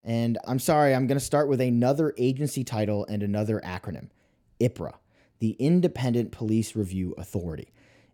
And I'm sorry, I'm gonna start with another agency title and another acronym IPRA, the Independent Police Review Authority.